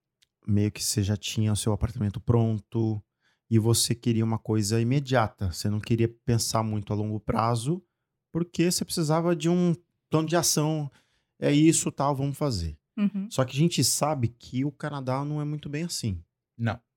meio que você já tinha o seu apartamento pronto e você queria uma coisa imediata. Você não queria pensar muito a longo prazo porque você precisava de um plano de ação. É isso, tal, vamos fazer. Uhum. Só que a gente sabe que o canadá não é muito bem assim. Não,